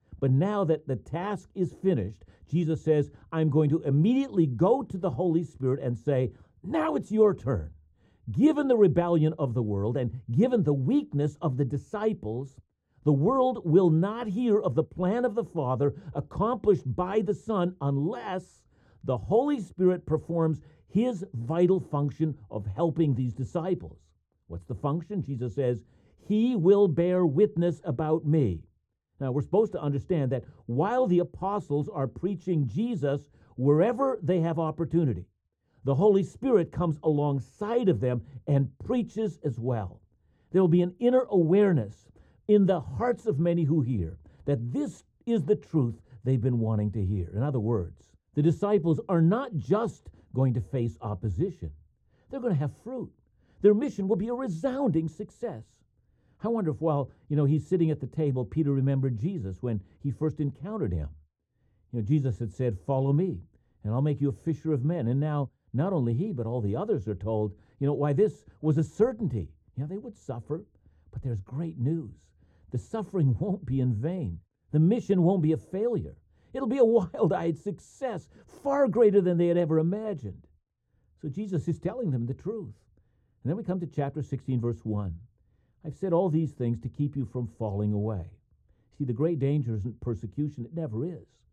But now that the task is finished, Jesus says, I'm going to immediately go to the Holy Spirit and say, now it's your turn. Given the rebellion of the world and given the weakness of the disciples, the world will not hear of the plan of the Father accomplished by the Son unless the Holy Spirit performs his vital function of helping these disciples. What's the function? Jesus says, He will bear witness about me. Now, we're supposed to understand that while the apostles are preaching Jesus wherever they have opportunity, the Holy Spirit comes alongside of them and preaches as well. There will be an inner awareness in the hearts of many who hear that this is the truth they've been wanting to hear. In other words, the disciples are not just going to face opposition; they're going to have fruit. Their mission will be a resounding success. I wonder if, while you know he's sitting at the table, Peter remembered Jesus when he first encountered him. You know, Jesus had said, "Follow me, and I'll make you a fisher of men," and now not only he but all the others are told you know why this was a certainty yeah, they would suffer but there's great news the suffering won't be in vain the mission won't be a failure it'll be a wild-eyed success far greater than they had ever imagined so jesus is telling them the truth and then we come to chapter 16 verse 1 i've said all these things to keep you from falling away see the great danger isn't persecution it never is